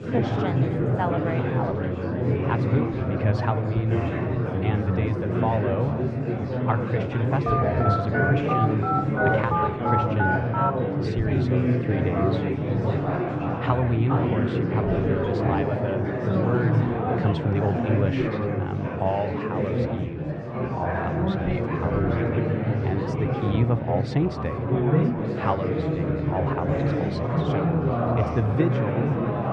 Christians celebrate Halloween? Absolutely. Because Halloween and the days that follow are Christian festivals. This is a Christian, a Catholic Christian series of three days. Halloween, of course, you probably know this, Lila. The, the word comes from the old English, um, All Hallows Eve, All Hallows Eve, Halloween. And it's the eve of All Saints' Day. Hallows' Day, All Hallows is All Saints. So it's the vigil